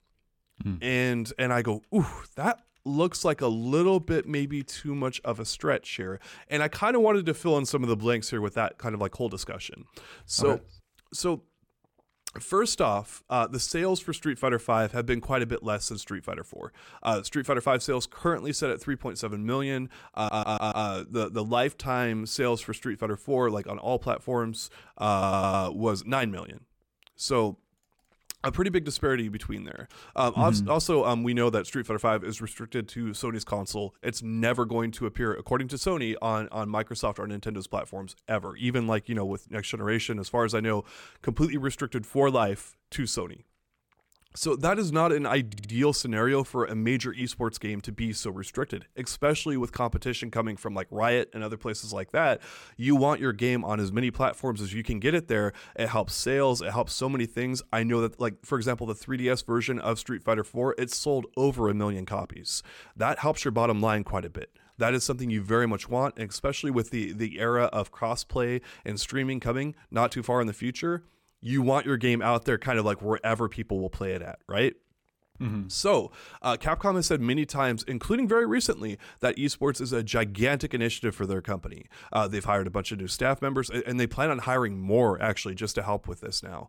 Hmm. And and I go, ooh, that looks like a little bit maybe too much of a stretch here and i kind of wanted to fill in some of the blanks here with that kind of like whole discussion so right. so first off uh the sales for street fighter 5 have been quite a bit less than street fighter 4 uh street fighter 5 sales currently set at 3.7 million uh the the lifetime sales for street fighter 4 like on all platforms uh, was 9 million so a pretty big disparity between there um, mm-hmm. also um, we know that street fighter 5 is restricted to sony's console it's never going to appear according to sony on, on microsoft or nintendo's platforms ever even like you know with next generation as far as i know completely restricted for life to sony so that is not an ideal scenario for a major esports game to be so restricted. Especially with competition coming from like Riot and other places like that, you want your game on as many platforms as you can get it there. It helps sales, it helps so many things. I know that like for example the 3DS version of Street Fighter 4, it sold over a million copies. That helps your bottom line quite a bit. That is something you very much want, especially with the the era of crossplay and streaming coming not too far in the future. You want your game out there kind of like wherever people will play it at, right? Mm-hmm. So uh, Capcom has said many times, including very recently, that esports is a gigantic initiative for their company. Uh, they've hired a bunch of new staff members, and they plan on hiring more, actually, just to help with this now.